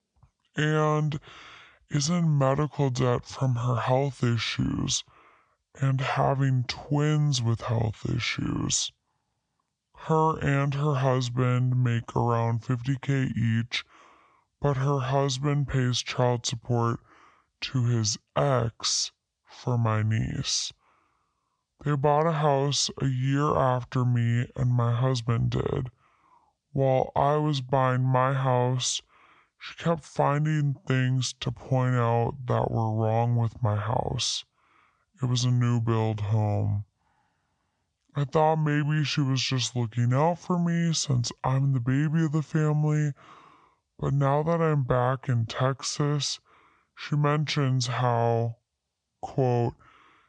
and is in medical debt from her health issues and having twins with health issues. Her and her husband make around 50k each, but her husband pays child support to his ex for my niece. They bought a house a year after me and my husband did. While I was buying my house, she kept finding things to point out that were wrong with my house. It was a new build home. I thought maybe she was just looking out for me since I'm the baby of the family. But now that I'm back in Texas, she mentions how, quote,